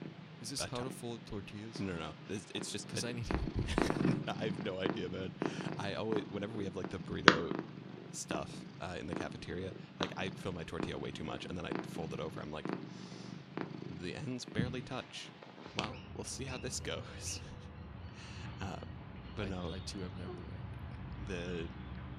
this a how t- to fold tortillas? No, no. no. It's, it's just because I need help. I have no idea, man. I always, whenever we have like the burrito stuff uh, in the cafeteria, like I fill my tortilla way too much, and then I fold it over. I'm like, the ends barely touch. Well, we'll see how this goes. uh, but no, I too have never learned the.